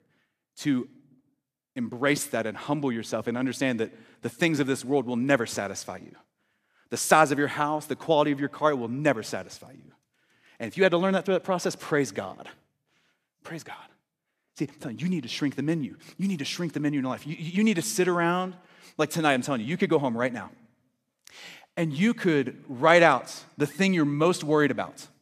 to. Embrace that and humble yourself, and understand that the things of this world will never satisfy you. The size of your house, the quality of your car, will never satisfy you. And if you had to learn that through that process, praise God. Praise God. See, I'm telling you, you need to shrink the menu. You need to shrink the menu in your life. You, you need to sit around like tonight. I'm telling you, you could go home right now, and you could write out the thing you're most worried about,